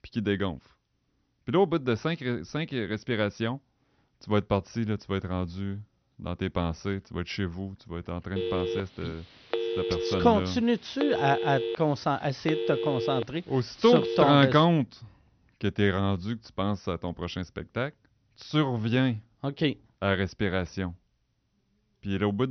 puis qui dégonfle. Puis là, au bout de cinq, cinq respirations, tu vas être parti. là, Tu vas être rendu. Dans tes pensées, tu vas être chez vous, tu vas être en train de penser à cette, puis à cette tu personne-là. Continue-tu à, à, à essayer de te concentrer. Aussitôt sur que tu te rends reste... compte que tu es rendu, que tu penses à ton prochain spectacle, tu reviens okay. à la respiration. Puis là, au bout